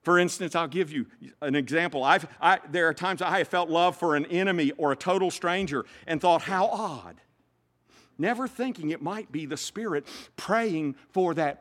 for instance, I'll give you an example. I, there are times I have felt love for an enemy or a total stranger and thought, how odd. Never thinking it might be the Spirit praying for that